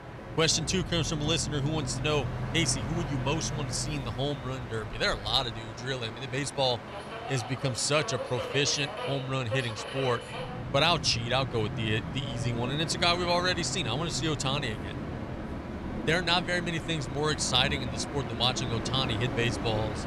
Question two comes from a listener who wants to know Casey, who would you most want to see in the home run derby? There are a lot of dudes, really. I mean, the baseball has become such a proficient home run hitting sport, but I'll cheat. I'll go with the, the easy one. And it's a guy we've already seen. I want to see Otani again there are not very many things more exciting in the sport than watching otani hit baseballs